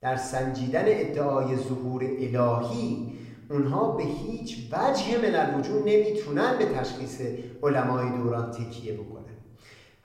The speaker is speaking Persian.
در سنجیدن ادعای ظهور الهی اونها به هیچ وجه ملل وجود نمیتونن به تشخیص علمای دوران تکیه بکنن